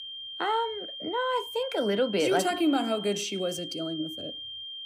Um, no, I think a little bit. So You're like, talking about how good she was at dealing with it.